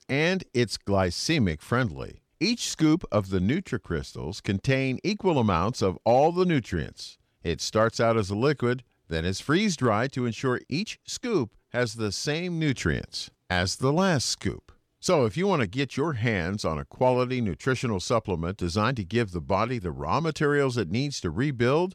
and it's glycemic friendly. Each scoop of the Nutri Crystals contains equal amounts of all the nutrients. It starts out as a liquid that is freeze dried to ensure each scoop has the same nutrients as the last scoop. So, if you want to get your hands on a quality nutritional supplement designed to give the body the raw materials it needs to rebuild